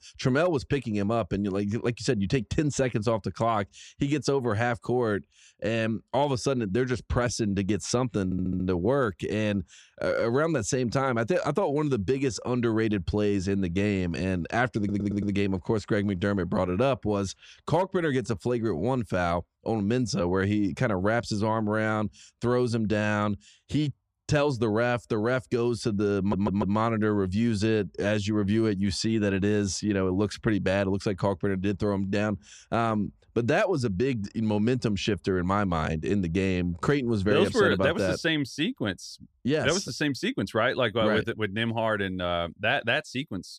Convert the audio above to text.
Trammell was picking him up. And you, like like you said, you take 10 seconds off the clock, he gets over half court, and all of a sudden they're just pressing to get something to work. And uh, around that same time, I th- I thought one of the biggest underrated plays in the game, and after the game, of course, Greg McDermott brought it up, was Calkbrenner gets a flagrant one foul. On Mensa, where he kind of wraps his arm around, throws him down. He tells the ref. The ref goes to the monitor, reviews it. As you review it, you see that it is. You know, it looks pretty bad. It looks like cockburn did throw him down. Um, but that was a big momentum shifter in my mind in the game. Creighton was very Those upset were, about that. was that. the same sequence. Yeah, that was the same sequence, right? Like uh, right. with with Nimhard and uh, that that sequence